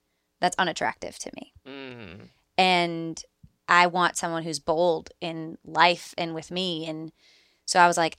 that's unattractive to me. Mm. And i want someone who's bold in life and with me and so i was like